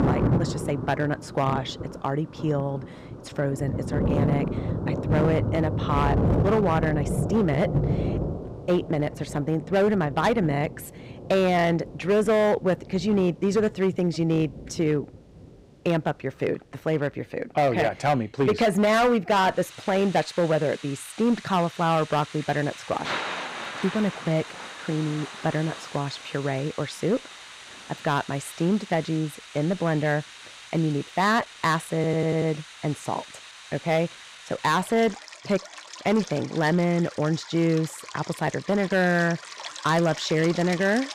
like let's just say butternut squash it's already peeled it's frozen it's organic i throw it in a pot with a little water and i steam it Eight minutes or something, throw it in my Vitamix and drizzle with, because you need, these are the three things you need to amp up your food, the flavor of your food. Oh, okay? yeah. Tell me, please. Because now we've got this plain vegetable, whether it be steamed cauliflower, broccoli, butternut squash. If you want a quick, creamy butternut squash puree or soup, I've got my steamed veggies in the blender and you need fat, acid, and salt. Okay. So, acid, pick. Anything, lemon, orange juice, apple cider vinegar. I love sherry vinegar.